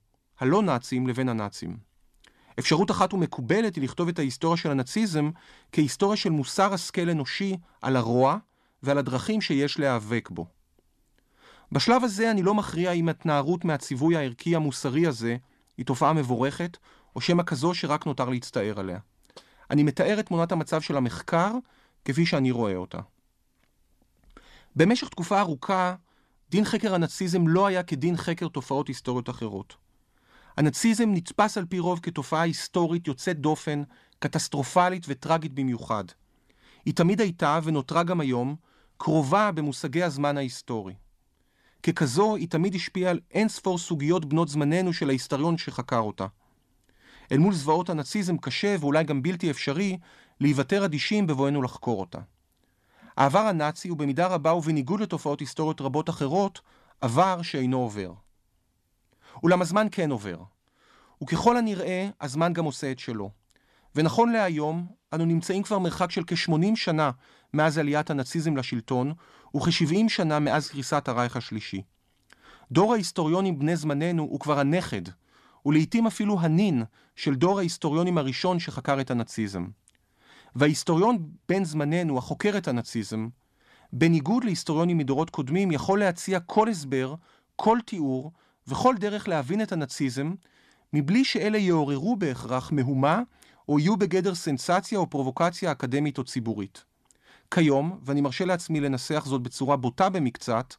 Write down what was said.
הלא נאצים, לבין הנאצים. אפשרות אחת ומקובלת היא לכתוב את ההיסטוריה של הנאציזם כהיסטוריה של מוסר השכל אנושי על הרוע ועל הדרכים שיש להיאבק בו. בשלב הזה אני לא מכריע אם התנערות מהציווי הערכי המוסרי הזה היא תופעה מבורכת או שמא כזו שרק נותר להצטער עליה. אני מתאר את תמונת המצב של המחקר כפי שאני רואה אותה. במשך תקופה ארוכה, דין חקר הנאציזם לא היה כדין חקר תופעות היסטוריות אחרות. הנאציזם נתפס על פי רוב כתופעה היסטורית יוצאת דופן, קטסטרופלית וטרגית במיוחד. היא תמיד הייתה, ונותרה גם היום, קרובה במושגי הזמן ההיסטורי. ככזו היא תמיד השפיעה על אין ספור סוגיות בנות זמננו של ההיסטוריון שחקר אותה. אל מול זוועות הנאציזם קשה ואולי גם בלתי אפשרי להיוותר אדישים בבואנו לחקור אותה. העבר הנאצי הוא במידה רבה ובניגוד לתופעות היסטוריות רבות אחרות, עבר שאינו עובר. אולם הזמן כן עובר. וככל הנראה הזמן גם עושה את שלו. ונכון להיום, אנו נמצאים כבר מרחק של כ-80 שנה מאז עליית הנאציזם לשלטון, וכ-70 שנה מאז קריסת הרייך השלישי. דור ההיסטוריונים בני זמננו הוא כבר הנכד, ולעיתים אפילו הנין של דור ההיסטוריונים הראשון שחקר את הנאציזם. וההיסטוריון בן זמננו, החוקר את הנאציזם, בניגוד להיסטוריונים מדורות קודמים, יכול להציע כל הסבר, כל תיאור, וכל דרך להבין את הנאציזם, מבלי שאלה יעוררו בהכרח מהומה, או יהיו בגדר סנסציה או פרובוקציה אקדמית או ציבורית. כיום, ואני מרשה לעצמי לנסח זאת בצורה בוטה במקצת,